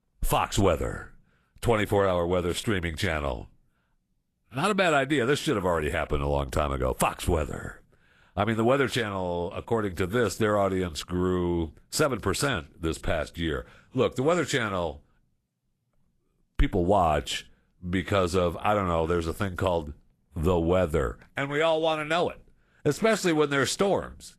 Fox Weather, 24-hour weather streaming channel. Not a bad idea. This should have already happened a long time ago. Fox Weather. I mean the weather channel according to this their audience grew 7% this past year. Look, the weather channel people watch because of I don't know, there's a thing called the weather and we all want to know it, especially when there's storms.